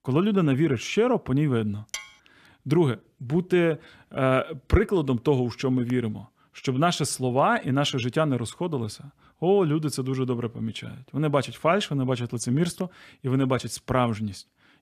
Коли людина вірить щиро, по ній видно. Друге, бути е, прикладом того, в що ми віримо. Щоб наші слова і наше життя не розходилися, О, люди це дуже добре помічають. Вони бачать фальш, вони бачать лицемірство і вони бачать справжність.